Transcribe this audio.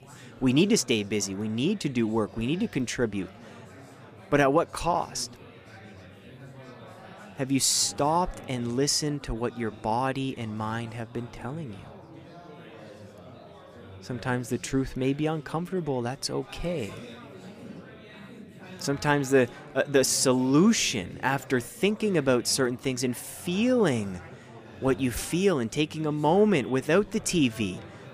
We need to stay busy. We need to do work. We need to contribute. But at what cost? Have you stopped and listened to what your body and mind have been telling you? Sometimes the truth may be uncomfortable. That's okay. Sometimes the, uh, the solution after thinking about certain things and feeling what you feel and taking a moment without the TV,